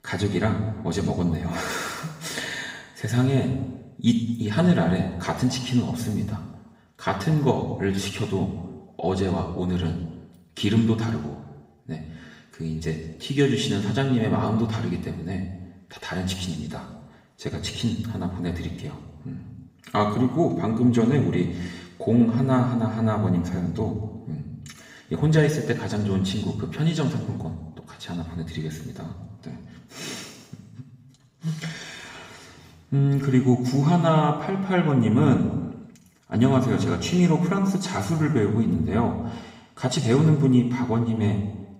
가족이랑 어제 먹었네요. 세상에 이, 이 하늘 아래 같은 치킨은 없습니다. 같은 거를 시켜도 어제와 오늘은 기름도 다르고 네그 이제 튀겨주시는 사장님의 마음도 다르기 때문에 다 다른 치킨입니다. 제가 치킨 하나 보내드릴게요. 음. 아 그리고 방금 전에 우리 공 하나 하나 하나 버님 사연도. 혼자 있을 때 가장 좋은 친구, 그 편의점 상품권, 또 같이 하나 보내드리겠습니다. 네. 음, 그리고 9188번님은 안녕하세요. 제가 취미로 프랑스 자수를 배우고 있는데요. 같이 배우는 분이 박원님의